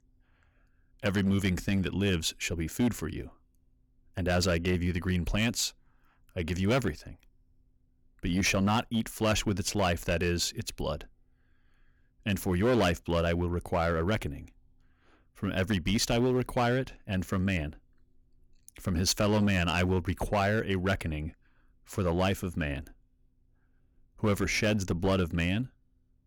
Every moving thing that lives shall be food for you. And as I gave you the green plants, I give you everything. But you shall not eat flesh with its life, that is, its blood. And for your life blood I will require a reckoning. From every beast I will require it, and from man. From his fellow man I will require a reckoning for the life of man. Whoever sheds the blood of man,